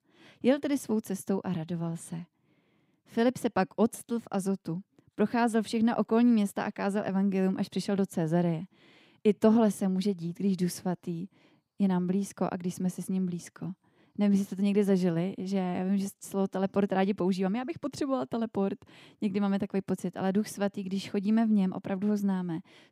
Jel tedy svou cestou a radoval se. Filip se pak odstl v Azotu. Procházel všechna okolní města a kázal evangelium, až přišel do Cezareje. I tohle se může dít, když Duch Svatý je nám blízko a když jsme se s ním blízko. Nevím, jestli jste to někdy zažili, že já vím, že slovo teleport rádi používám. Já bych potřebovala teleport. Někdy máme takový pocit, ale Duch Svatý, když chodíme v něm, opravdu ho známe,